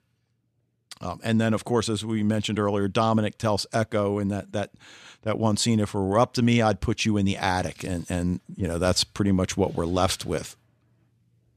um, and then of course as we mentioned earlier Dominic tells Echo in that that that one scene if we were up to me I'd put you in the attic and and you know that's pretty much what we're left with.